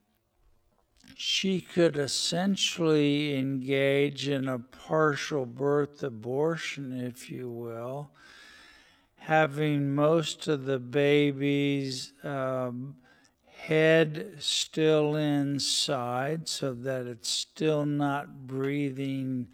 she could essentially engage in a partial birth abortion, if you will, having most of the baby's um, head still inside so that it's still not breathing